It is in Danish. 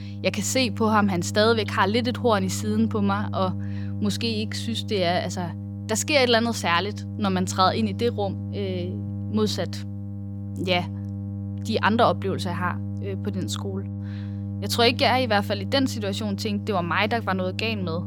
jeg kan se på ham, han stadigvæk har lidt et horn i siden på mig, og, måske ikke synes, det er... Altså, der sker et eller andet særligt, når man træder ind i det rum, øh, modsat ja, de andre oplevelser, jeg har øh, på den skole. Jeg tror ikke, jeg i hvert fald i den situation tænkte, at det var mig, der var noget galt med.